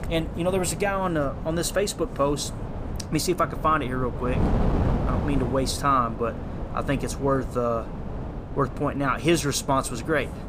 And, you know, there was a guy on, the, on this Facebook post. Let me see if I can find it here real quick. I don't mean to waste time, but I think it's worth. Uh, worth pointing out his response was great